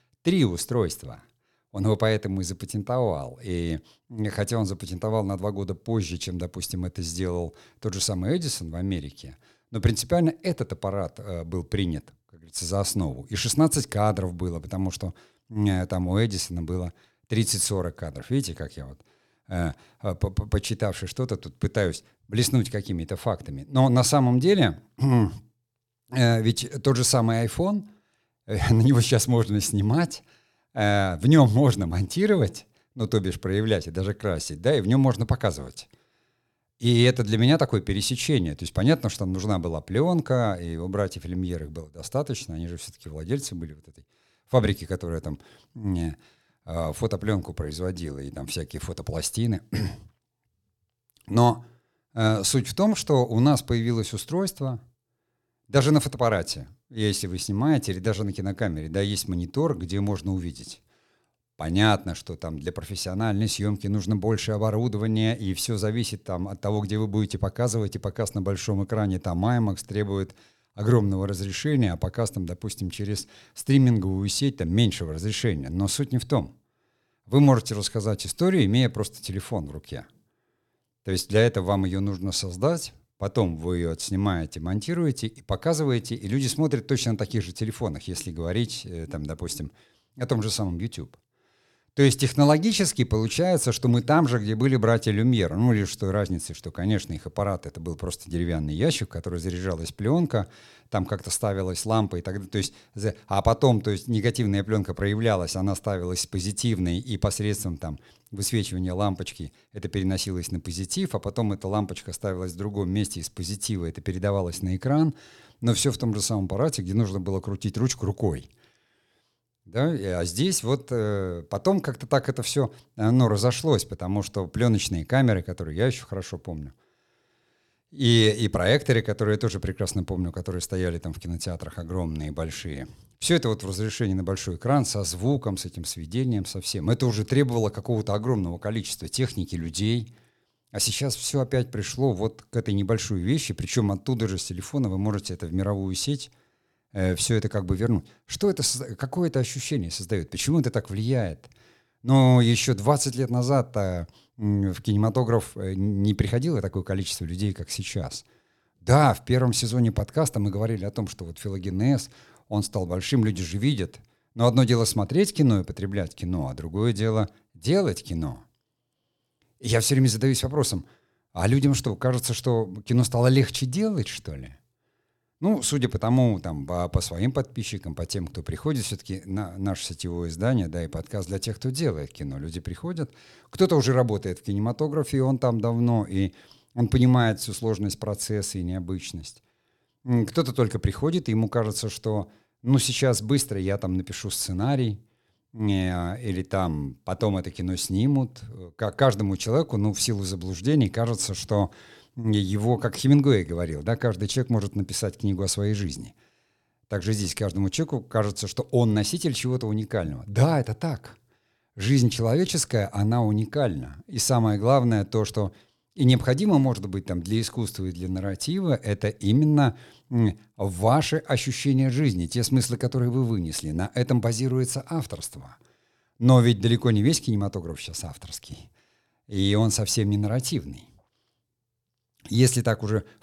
три устройства. Он его поэтому и запатентовал. И хотя он запатентовал на два года позже, чем, допустим, это сделал тот же самый Эдисон в Америке, но принципиально этот аппарат э, был принят, как говорится, за основу. И 16 кадров было, потому что э, там у Эдисона было 30-40 кадров. Видите, как я вот, э, почитавший что-то, тут пытаюсь блеснуть какими-то фактами. Но на самом деле, ведь тот же самый iPhone, на него сейчас можно снимать, в нем можно монтировать, ну то бишь проявлять и даже красить, да, и в нем можно показывать. И это для меня такое пересечение. То есть понятно, что нужна была пленка, и его братьев и Лемьер их было достаточно, они же все-таки владельцы были вот этой фабрики, которая там фотопленку производила, и там всякие фотопластины. Но... Суть в том, что у нас появилось устройство, даже на фотоаппарате, если вы снимаете, или даже на кинокамере, да, есть монитор, где можно увидеть. Понятно, что там для профессиональной съемки нужно больше оборудования, и все зависит там от того, где вы будете показывать, и показ на большом экране, там IMAX требует огромного разрешения, а показ там, допустим, через стриминговую сеть, там меньшего разрешения. Но суть не в том. Вы можете рассказать историю, имея просто телефон в руке. То есть для этого вам ее нужно создать, потом вы ее отснимаете, монтируете и показываете, и люди смотрят точно на таких же телефонах, если говорить, там, допустим, о том же самом YouTube. То есть технологически получается, что мы там же, где были братья Люмьер. Ну, лишь что той разницей, что, конечно, их аппарат это был просто деревянный ящик, в который заряжалась пленка, там как-то ставилась лампа и так далее. То есть, а потом то есть, негативная пленка проявлялась, она ставилась позитивной, и посредством там, высвечивания лампочки это переносилось на позитив, а потом эта лампочка ставилась в другом месте из позитива, это передавалось на экран, но все в том же самом аппарате, где нужно было крутить ручку рукой. Да, а здесь вот потом как-то так это все оно разошлось, потому что пленочные камеры, которые я еще хорошо помню, и, и проекторы, которые я тоже прекрасно помню, которые стояли там в кинотеатрах огромные большие, все это вот в разрешении на большой экран со звуком, с этим сведением, со всем. Это уже требовало какого-то огромного количества техники, людей. А сейчас все опять пришло вот к этой небольшой вещи. Причем оттуда же с телефона вы можете это в мировую сеть. Все это как бы вернуть что это Какое это ощущение создает? Почему это так влияет? но ну, Еще 20 лет назад В кинематограф не приходило Такое количество людей, как сейчас Да, в первом сезоне подкаста Мы говорили о том, что вот филогенез Он стал большим, люди же видят Но одно дело смотреть кино и потреблять кино А другое дело делать кино Я все время задаюсь вопросом А людям что? Кажется, что кино стало легче делать, что ли? Ну, судя по тому, там, по, по своим подписчикам, по тем, кто приходит, все-таки на наше сетевое издание, да, и подкаст для тех, кто делает кино, люди приходят. Кто-то уже работает в кинематографии, он там давно и он понимает всю сложность процесса и необычность. Кто-то только приходит и ему кажется, что, ну, сейчас быстро я там напишу сценарий или там потом это кино снимут. К каждому человеку, ну, в силу заблуждений, кажется, что его, как Хемингуэй говорил, да, каждый человек может написать книгу о своей жизни. Также здесь каждому человеку кажется, что он носитель чего-то уникального. Да, это так. Жизнь человеческая, она уникальна. И самое главное то, что и необходимо, может быть, там, для искусства и для нарратива, это именно ваши ощущения жизни, те смыслы, которые вы вынесли. На этом базируется авторство. Но ведь далеко не весь кинематограф сейчас авторский. И он совсем не нарративный. Если так уже